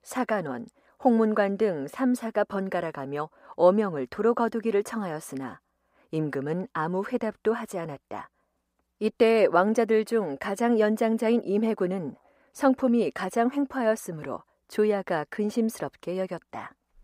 사간원 홍문관 등 삼사가 번갈아 가며 어명을 도로 거두기를 청하였으나 임금은 아무 회답도 하지 않았다. 이때 왕자들 중 가장 연장자인 임해군은 성품이 가장 횡포하였으므로 조야가 근심스럽게 여겼다.